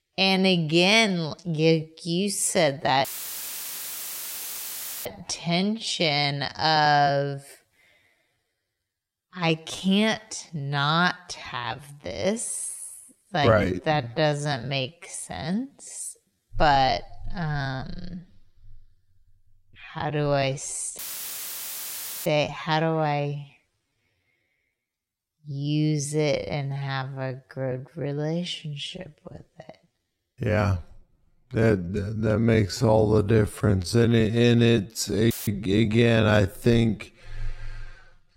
and again, you said that tension of I can't not have this. Like right. that doesn't make sense. But um how do I stay? How do I? use it and have a good relationship with it yeah that that makes all the difference and, it, and it's again I think